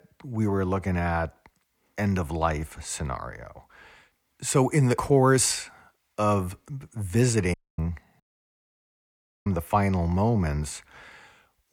we were looking at end-of-life scenario. So in the course of visiting become the final moments...